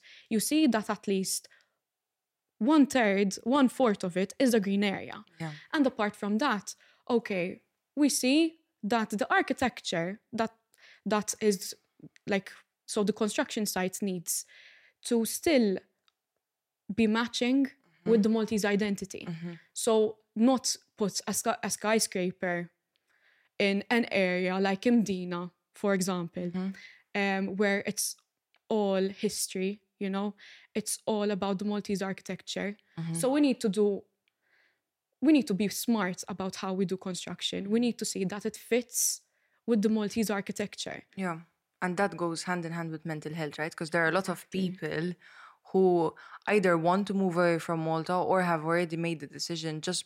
you see that at least one third one fourth of it is a green area yeah. and apart from that okay we see that the architecture that that is like so. The construction sites needs to still be matching mm-hmm. with the Maltese identity. Mm-hmm. So not put a, a skyscraper in an area like Mdina, for example, mm-hmm. um, where it's all history. You know, it's all about the Maltese architecture. Mm-hmm. So we need to do. We need to be smart about how we do construction. We need to see that it fits. With the Maltese architecture, yeah, and that goes hand in hand with mental health, right? Because there are a lot of people who either want to move away from Malta or have already made the decision just